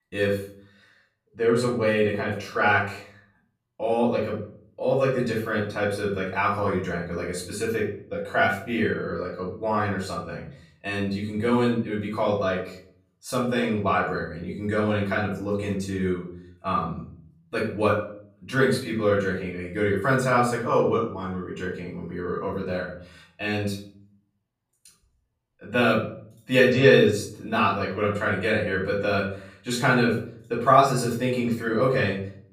if there was a way to kind of track all like a, all of like the different types of like alcohol you drank or like a specific like craft beer or like a wine or something. And you can go in, it would be called like something library and you can go in and kind of look into um, like what, drinks people are drinking. Like you go to your friend's house, like, oh, what wine were we drinking when we were over there? And the the idea is not like what I'm trying to get at here, but the just kind of the process of thinking through okay,